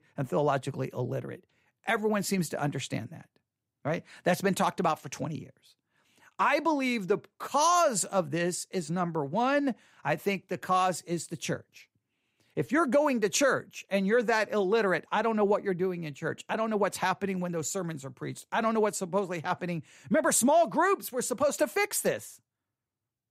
and theologically illiterate everyone seems to understand that right that's been talked about for 20 years i believe the cause of this is number 1 i think the cause is the church if you're going to church and you're that illiterate i don't know what you're doing in church i don't know what's happening when those sermons are preached i don't know what's supposedly happening remember small groups were supposed to fix this